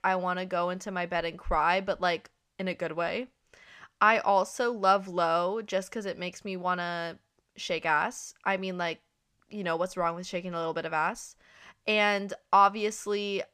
I want to go into my bed and cry, but like in a good way. I also love Low just because it makes me want to shake ass. I mean, like, you know, what's wrong with shaking a little bit of ass? And obviously,